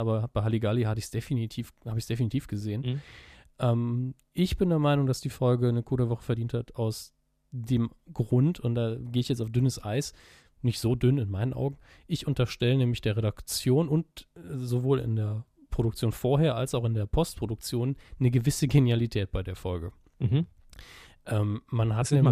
aber bei Haligali habe ich es definitiv, hab definitiv gesehen. Mhm. Ähm, ich bin der Meinung, dass die Folge eine coole Woche verdient hat, aus dem Grund, und da gehe ich jetzt auf dünnes Eis, nicht so dünn in meinen Augen. Ich unterstelle nämlich der Redaktion und äh, sowohl in der Produktion vorher als auch in der Postproduktion eine gewisse Genialität bei der Folge. Mhm. Ähm, man hat das sind ja